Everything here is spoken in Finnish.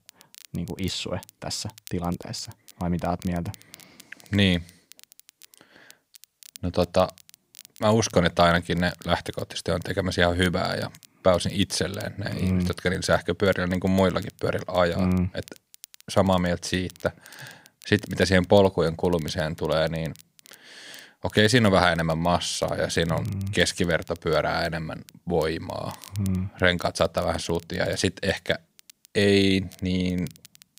niin kuin issue tässä tilanteessa. Vai mitä oot mieltä? Niin. No tota, mä uskon, että ainakin ne lähtökohtaisesti on tekemässä ihan hyvää. Ja pääosin itselleen ne mm. ihmiset, jotka niillä sähköpyörillä, niin kuin muillakin pyörillä ajaa. Mm. Että samaa mieltä siitä. Sitten mitä siihen polkujen kulumiseen tulee, niin okei, okay, siinä on vähän enemmän massaa. Ja siinä on mm. keskivertopyörää enemmän voimaa. Hmm. Renkaat saattaa vähän sutia ja sit ehkä ei niin